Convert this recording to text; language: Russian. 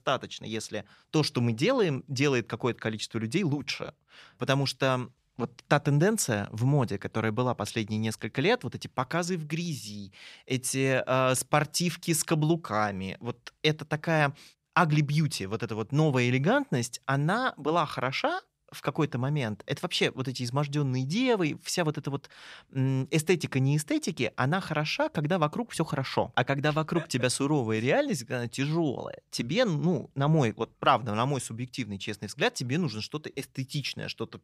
если то, что мы делаем, делает какое-то количество людей лучше. Потому что... Вот та тенденция в моде, которая была последние несколько лет, вот эти показы в грязи, эти э, спортивки с каблуками, вот это такая ugly beauty, вот эта вот новая элегантность, она была хороша, в какой-то момент, это вообще вот эти изможденные девы, вся вот эта вот эстетика не эстетики, она хороша, когда вокруг все хорошо. А когда вокруг тебя суровая реальность, когда она тяжелая, тебе, ну, на мой, вот правда, на мой субъективный, честный взгляд, тебе нужно что-то эстетичное, что-то